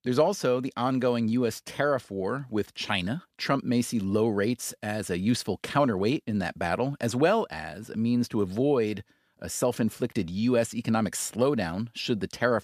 There's also the ongoing U.S. tariff war with China. Trump may see low rates as a useful counterweight in that battle, as well as a means to avoid a self inflicted U.S. economic slowdown should the